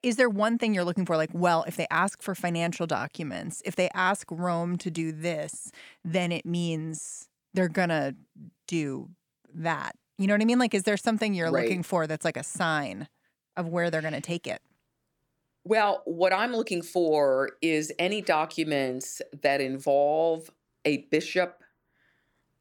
Is there one thing you're looking for? Like, well, if they ask for financial documents, if they ask Rome to do this, then it means they're gonna do that. You know what I mean? Like, is there something you're right. looking for that's like a sign of where they're gonna take it? Well, what I'm looking for is any documents that involve. A bishop